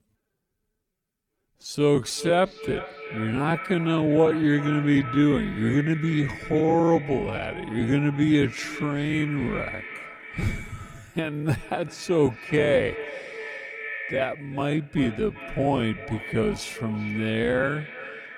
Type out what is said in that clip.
So, accept it. You're not going to know what you're going to be doing, you're going to be horrible at it, you're going to be a train wreck, and that's okay that might be the point because from there